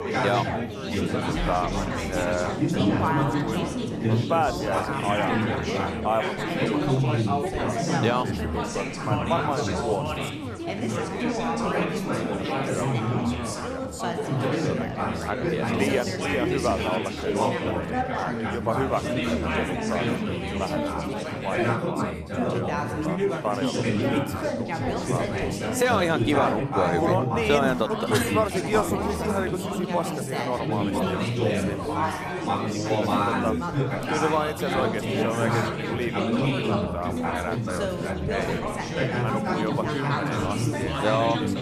Joo. mutta tota, ee, siis mä nukuin pääsiäisen ajan niin aivan uskomattoman hyvin, Joo. siis se tuntuu, että mä en ole varmaan joku niinku vuosiin siis niin onnistuneita yöunia nukkunut ja se tuntuu jotenkin Aika liian, liian, hyvältä ollakseen totta, niin mä jopa hyväksyn sen, että nyt taas sitten vähän tällaista vaikeampaa yöunta taas on tarjolla, mutta vitsi se tuntuu hyvältä. Kun... Se on ihan kiva nukkua hyvin. Niin, mutta varsinkin jos on siis ihan niin paska siinä normaalisti, niin, niin kyllä, se tota, kyllä se vaan itse asiassa oikeasti se on melkein sellainen niinku liikuttava tila, kun sä aamulla herät, tajuat silleen, että hei, mä nukuin jopa kymmeneen asti niin